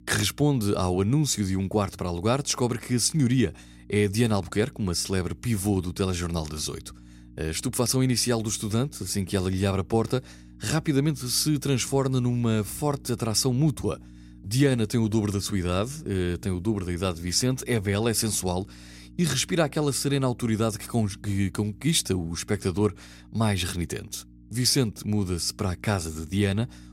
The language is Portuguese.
que responde ao anúncio de um quarto para alugar, descobre que a senhoria é Diana Albuquerque, uma celebre pivô do Telejornal 18. A estupefação inicial do estudante, assim que ela lhe abre a porta, rapidamente se transforma numa forte atração mútua. Diana tem o dobro da sua idade, tem o dobro da idade de Vicente, é bela, é sensual e respira aquela serena autoridade que, con- que conquista o espectador mais renitente. Vicente muda-se para a casa de Diana,